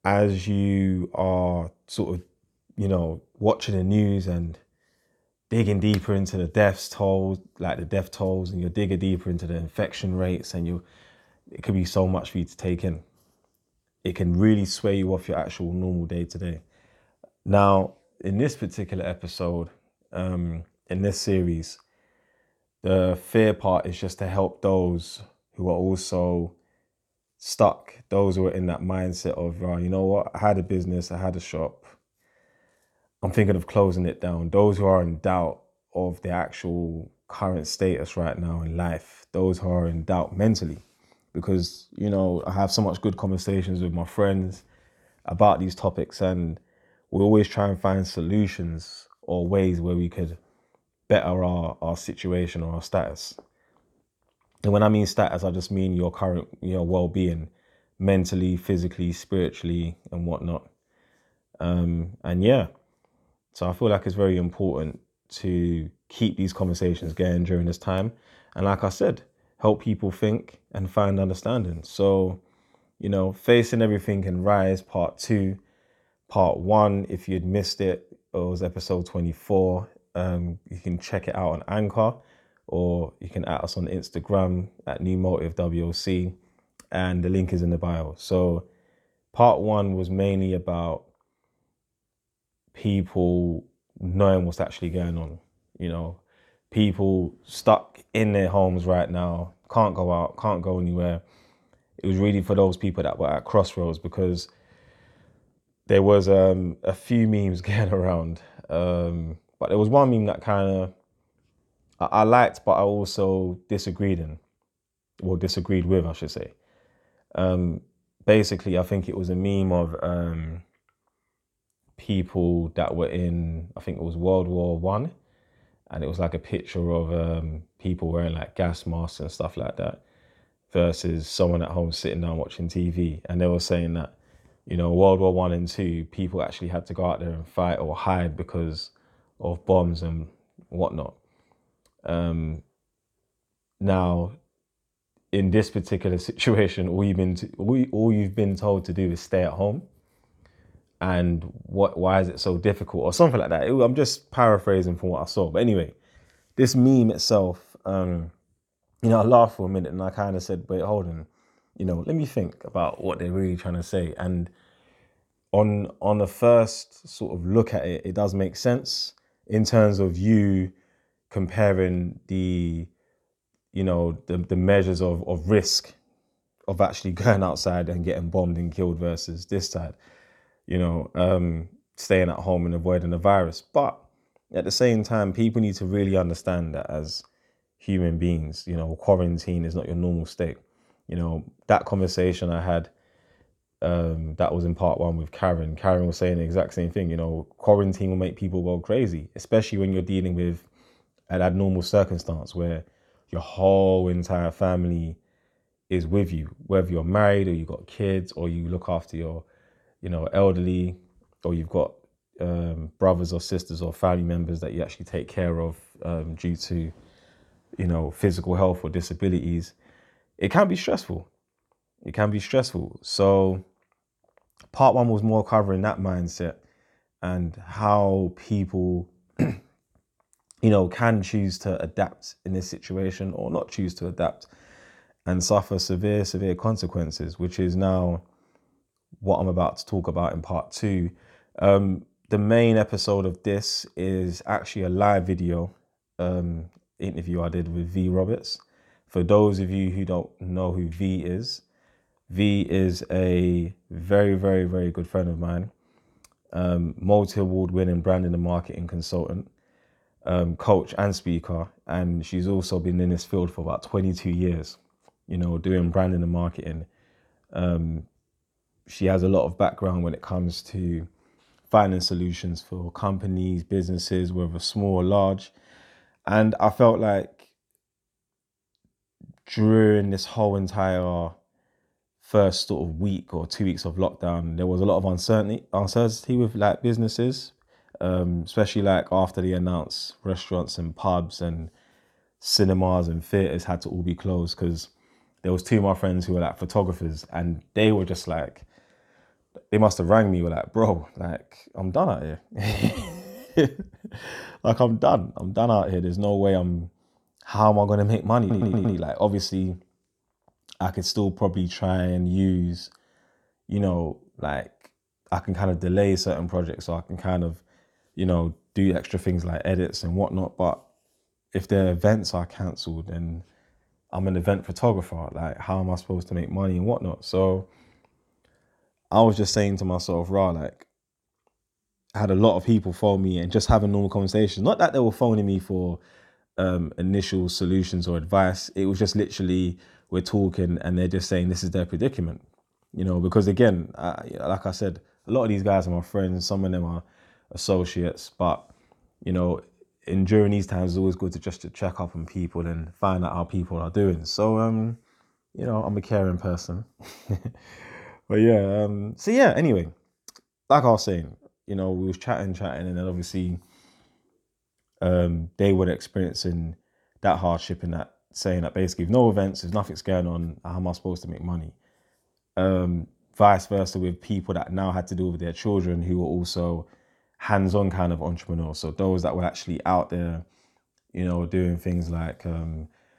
As you are sort of, you know, watching the news and digging deeper into the death tolls, like the death tolls, and you're digging deeper into the infection rates, and you, it could be so much for you to take in. It can really sway you off your actual normal day to day. Now, in this particular episode, um, in this series, the fear part is just to help those who are also. Stuck, those who are in that mindset of, uh, you know what, I had a business, I had a shop, I'm thinking of closing it down. Those who are in doubt of the actual current status right now in life, those who are in doubt mentally, because, you know, I have so much good conversations with my friends about these topics, and we always try and find solutions or ways where we could better our, our situation or our status. And when I mean status, I just mean your current you know, well being mentally, physically, spiritually, and whatnot. Um, and yeah, so I feel like it's very important to keep these conversations going during this time. And like I said, help people think and find understanding. So, you know, Facing Everything Can Rise, part two. Part one, if you'd missed it, it was episode 24. Um, you can check it out on Anchor or you can add us on Instagram at New Motive WOC and the link is in the bio. So part one was mainly about people knowing what's actually going on. You know, people stuck in their homes right now, can't go out, can't go anywhere. It was really for those people that were at Crossroads because there was um, a few memes getting around. Um, but there was one meme that kind of i liked but i also disagreed in or well, disagreed with i should say um, basically i think it was a meme of um, people that were in i think it was world war one and it was like a picture of um, people wearing like gas masks and stuff like that versus someone at home sitting down watching tv and they were saying that you know world war one and two people actually had to go out there and fight or hide because of bombs and whatnot um now in this particular situation all you've to, all you have been all you've been told to do is stay at home and what why is it so difficult or something like that it, i'm just paraphrasing from what i saw but anyway this meme itself um, you know i laughed for a minute and i kind of said wait hold on you know let me think about what they're really trying to say and on on the first sort of look at it it does make sense in terms of you Comparing the, you know, the, the measures of of risk of actually going outside and getting bombed and killed versus this side, you know, um, staying at home and avoiding the virus. But at the same time, people need to really understand that as human beings, you know, quarantine is not your normal state. You know, that conversation I had, um, that was in part one with Karen. Karen was saying the exact same thing. You know, quarantine will make people go crazy, especially when you're dealing with an abnormal circumstance where your whole entire family is with you whether you're married or you've got kids or you look after your you know elderly or you've got um, brothers or sisters or family members that you actually take care of um, due to you know physical health or disabilities it can be stressful it can be stressful so part one was more covering that mindset and how people you know, can choose to adapt in this situation or not choose to adapt and suffer severe, severe consequences, which is now what i'm about to talk about in part two. Um, the main episode of this is actually a live video um, interview i did with v roberts. for those of you who don't know who v is, v is a very, very, very good friend of mine, um, multi-award-winning branding and marketing consultant. Um, coach and speaker and she's also been in this field for about 22 years, you know doing branding and marketing. Um, she has a lot of background when it comes to finding solutions for companies, businesses, whether small or large. And I felt like during this whole entire first sort of week or two weeks of lockdown, there was a lot of uncertainty uncertainty with like businesses. Um, especially like after they announced restaurants and pubs and cinemas and theaters had to all be closed because there was two of my friends who were like photographers and they were just like they must have rang me were like bro like I'm done out here like I'm done I'm done out here there's no way I'm how am I gonna make money like obviously I could still probably try and use you know like I can kind of delay certain projects so I can kind of. You know, do extra things like edits and whatnot. But if their events are cancelled and I'm an event photographer, like how am I supposed to make money and whatnot? So I was just saying to myself, rah, like I had a lot of people phone me and just having normal conversations. Not that they were phoning me for um initial solutions or advice, it was just literally we're talking and they're just saying this is their predicament, you know, because again, I, like I said, a lot of these guys are my friends, some of them are associates but you know in during these times it's always good to just to check up on people and find out how people are doing. So um you know I'm a caring person. but yeah, um so yeah anyway. Like I was saying, you know, we was chatting, chatting and then obviously um they were experiencing that hardship and that saying that basically if no events, if nothing's going on, how am I supposed to make money? Um vice versa with people that now had to do with their children who were also Hands on kind of entrepreneurs. So, those that were actually out there, you know, doing things like um,